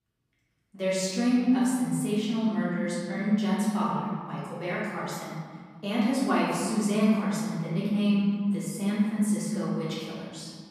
Their string of sensational murders earned Jen's father, Michael Bear Carson, and his wife, Suzanne Carson, the nickname the San Francisco Witch Killers.